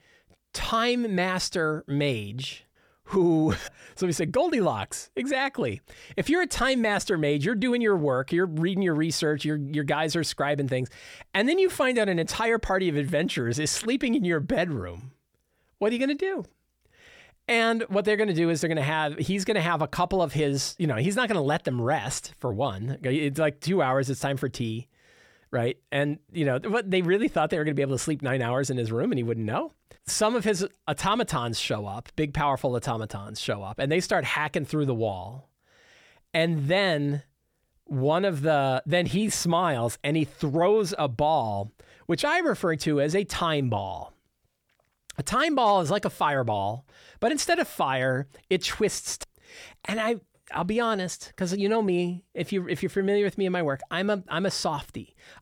Time master mage, who so we said Goldilocks exactly. If you're a time master mage, you're doing your work, you're reading your research, your your guys are scribing things, and then you find out an entire party of adventurers is sleeping in your bedroom. What are you going to do? And what they're going to do is they're going to have he's going to have a couple of his you know he's not going to let them rest for one. It's like two hours. It's time for tea. Right. And, you know, what they really thought they were going to be able to sleep nine hours in his room and he wouldn't know. Some of his automatons show up, big, powerful automatons show up, and they start hacking through the wall. And then one of the, then he smiles and he throws a ball, which I refer to as a time ball. A time ball is like a fireball, but instead of fire, it twists. Time. And I, i'll be honest because you know me if, you, if you're familiar with me and my work i'm a, I'm a softy